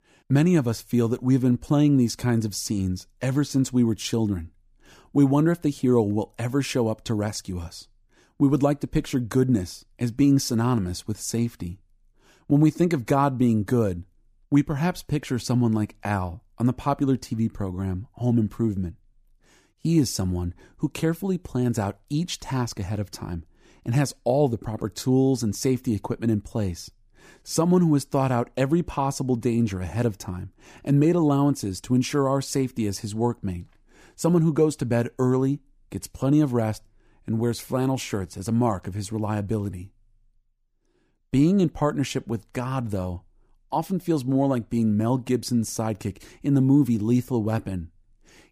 Many of us feel that we have been playing these kinds of scenes ever since we were children. We wonder if the hero will ever show up to rescue us. We would like to picture goodness as being synonymous with safety. When we think of God being good, we perhaps picture someone like Al on the popular TV program Home Improvement. He is someone who carefully plans out each task ahead of time and has all the proper tools and safety equipment in place. Someone who has thought out every possible danger ahead of time and made allowances to ensure our safety as his workmate. Someone who goes to bed early, gets plenty of rest, and wears flannel shirts as a mark of his reliability. Being in partnership with God, though, often feels more like being Mel Gibson's sidekick in the movie Lethal Weapon.